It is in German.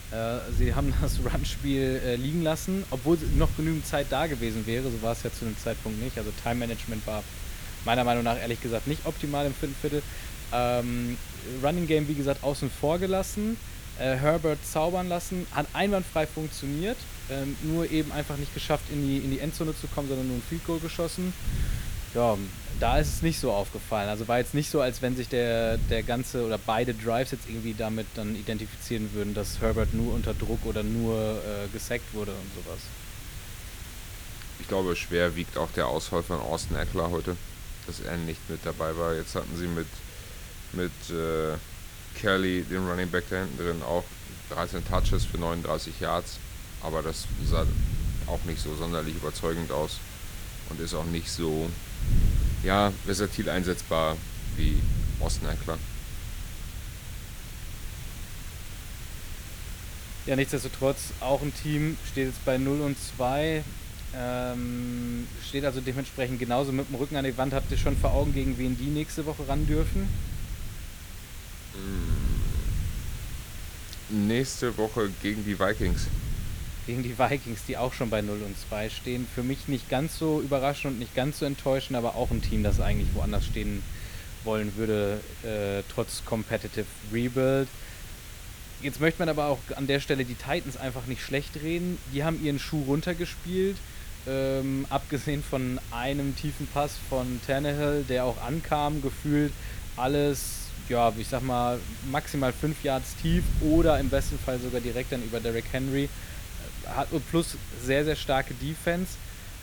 sie haben das Runspiel äh, liegen lassen, obwohl noch genügend Zeit da gewesen wäre. So war es ja zu dem Zeitpunkt nicht. Also, Time-Management war meiner Meinung nach ehrlich gesagt nicht optimal im fünften Viertel. Ähm, Running-Game, wie gesagt, außen vor gelassen. Äh, Herbert zaubern lassen, hat einwandfrei funktioniert. Ähm, nur eben einfach nicht geschafft, in die, in die Endzone zu kommen, sondern nur ein Field-Goal geschossen. Ja, da ist es nicht so aufgefallen. Also war jetzt nicht so, als wenn sich der, der ganze oder beide Drives jetzt irgendwie damit dann identifizieren würden, dass Herbert nur unter Druck oder nur äh, gesackt wurde und sowas. Ich glaube, schwer wiegt auch der Ausfall von Austin Eckler heute, dass er nicht mit dabei war. Jetzt hatten sie mit, mit äh, Kelly, dem Running Back da hinten drin, auch 13 Touches für 39 Yards. Aber das sah auch nicht so sonderlich überzeugend aus und ist auch nicht so versatil ja, einsetzbar wie Osnacler. Ja, ja, nichtsdestotrotz, auch ein Team steht jetzt bei 0 und 2, ähm, steht also dementsprechend genauso mit dem Rücken an die Wand. Habt ihr schon vor Augen gegen wen die nächste Woche ran dürfen? Hm. Nächste Woche gegen die Vikings. Gegen die Vikings, die auch schon bei 0 und 2 stehen. Für mich nicht ganz so überraschend und nicht ganz so enttäuschend, aber auch ein Team, das eigentlich woanders stehen wollen würde, äh, trotz Competitive Rebuild. Jetzt möchte man aber auch an der Stelle die Titans einfach nicht schlecht reden. Die haben ihren Schuh runtergespielt. Ähm, abgesehen von einem tiefen Pass von Tannehill, der auch ankam, gefühlt alles ja, ich sag mal, maximal fünf Yards tief oder im besten Fall sogar direkt dann über Derrick Henry. Plus sehr, sehr starke Defense.